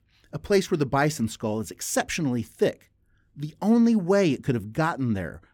a place where the bison skull is exceptionally thick. The only way it could have gotten there